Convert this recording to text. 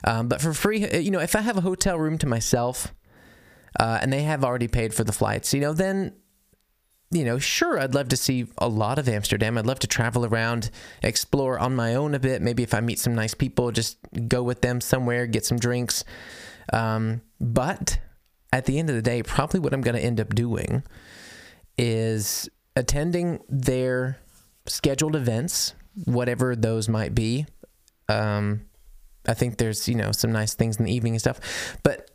Um, but for free, you know, if I have a hotel room to myself uh, and they have already paid for the flights, you know, then, you know, sure, I'd love to see a lot of Amsterdam. I'd love to travel around, explore on my own a bit. Maybe if I meet some nice people, just go with them somewhere get some drinks um, but at the end of the day probably what i'm going to end up doing is attending their scheduled events whatever those might be um, i think there's you know some nice things in the evening and stuff but